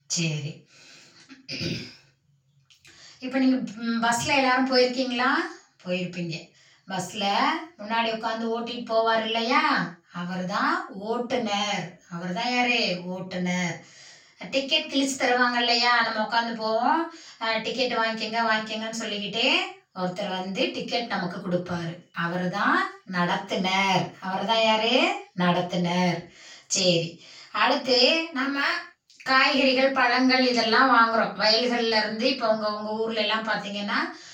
சரி இப்போ நீங்கள் பஸ்ஸில் எல்லாரும் போயிருக்கீங்களா போயிருப்பீங்க பஸ்ஸில் முன்னாடி உட்காந்து ஓட்டிகிட்டு போவார் இல்லையா அவர் தான் ஓட்டுனர் அவர் தான் யாரு ஓட்டுனர் டிக்கெட் கிழிச்சு தருவாங்க இல்லையா நம்ம உட்காந்து போவோம் டிக்கெட் வாங்கிக்கங்க வாங்கிக்கங்கன்னு சொல்லிக்கிட்டே ஒருத்தர் வந்து டிக்கெட் நமக்கு கொடுப்பாரு அவர் தான் நடத்துனர் அவர் தான் யார் நடத்துனர் சரி அடுத்து நம்ம காய்கறிகள் பழங்கள் இதெல்லாம் வாங்குகிறோம் இருந்து இப்போ உங்கள் உங்கள் எல்லாம்